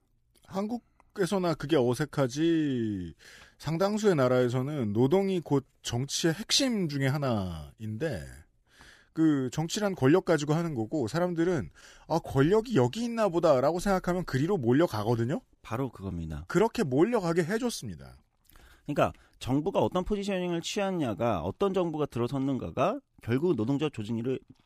한국 그래서나 그게 어색하지 상당수의 나라에서는 노동이 곧 정치의 핵심 중에 하나인데 그 정치란 권력 가지고 하는 거고 사람들은 아 권력이 여기 있나 보다라고 생각하면 그리로 몰려 가거든요. 바로 그겁니다. 그렇게 몰려가게 해줬습니다. 그러니까 정부가 어떤 포지셔닝을 취하냐가 어떤 정부가 들어섰는가가 결국 노동자 조직의